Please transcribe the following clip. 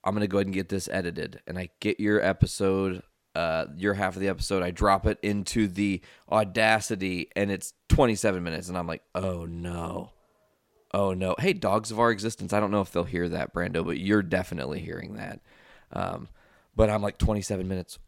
I'm going to go ahead and get this edited." And I get your episode, uh your half of the episode, I drop it into the audacity and it's 27 minutes and I'm like, "Oh no." Oh no! Hey, dogs of our existence. I don't know if they'll hear that, Brando, but you're definitely hearing that. Um, but I'm like 27 minutes.